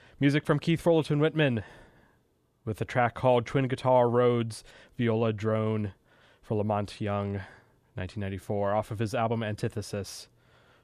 music from Keith and Whitman with a track called Twin Guitar Roads, Viola Drone for Lamont Young. 1994 off of his album antithesis